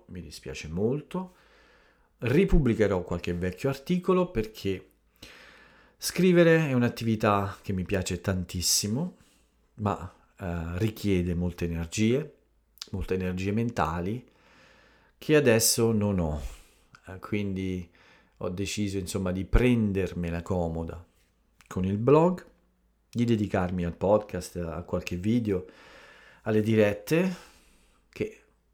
mi dispiace molto. Ripubblicherò qualche vecchio articolo perché scrivere è un'attività che mi piace tantissimo, ma eh, richiede molte energie, molte energie mentali, che adesso non ho. Quindi ho deciso insomma di prendermela comoda con il blog di dedicarmi al podcast a qualche video alle dirette che